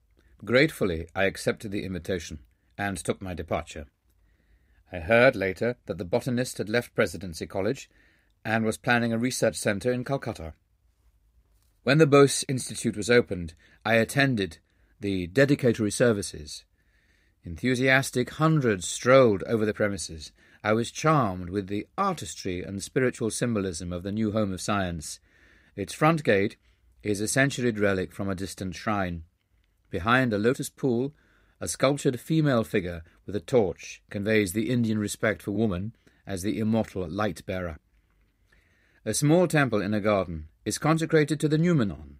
Gratefully I accepted the invitation and took my departure. I heard later that the botanist had left Presidency College and was planning a research centre in calcutta. when the bose institute was opened i attended the dedicatory services. enthusiastic hundreds strolled over the premises. i was charmed with the artistry and spiritual symbolism of the new home of science. its front gate is a centuries-old relic from a distant shrine. behind a lotus pool a sculptured female figure with a torch conveys the indian respect for woman as the immortal light bearer. A small temple in a garden is consecrated to the noumenon